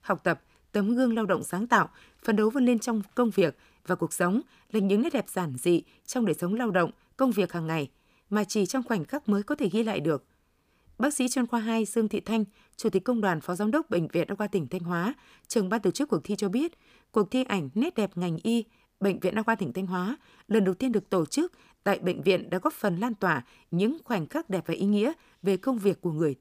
học tập, tấm gương lao động sáng tạo, phấn đấu vươn lên trong công việc và cuộc sống là những nét đẹp giản dị trong đời sống lao động, công việc hàng ngày mà chỉ trong khoảnh khắc mới có thể ghi lại được. Bác sĩ chuyên khoa 2 Dương Thị Thanh, Chủ tịch Công đoàn Phó Giám đốc Bệnh viện Đa khoa tỉnh Thanh Hóa, trường ban tổ chức cuộc thi cho biết, cuộc thi ảnh nét đẹp ngành y Bệnh viện Đa khoa tỉnh Thanh Hóa lần đầu tiên được tổ chức tại bệnh viện đã góp phần lan tỏa những khoảnh khắc đẹp và ý nghĩa về công việc của người